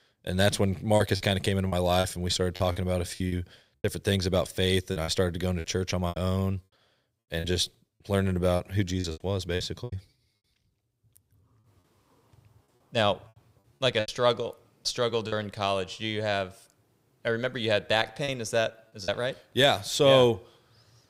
And that's when Marcus kind of came into my life, and we started talking about a few different things about faith, and I started to go to church on my own, and just learning about who Jesus was, basically. Now like a struggle struggle during college do you have i remember you had back pain is that is that right yeah so yeah.